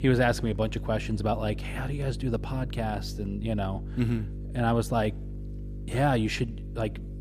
he was asking me a bunch of questions about like, hey, how do you guys do the podcast? And you know, mm-hmm. and I was like, yeah, you should like,